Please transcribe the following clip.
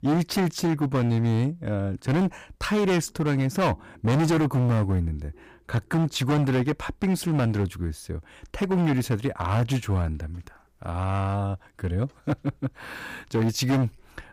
1779번 님이 어, 저는 타이 레스토랑에서 매니저로 근무하고 있는데 가끔 직원들에게 팥빙수를 만들어주고 있어요. 태국 요리사들이 아주 좋아한답니다. 아, 그래요? 저기 지금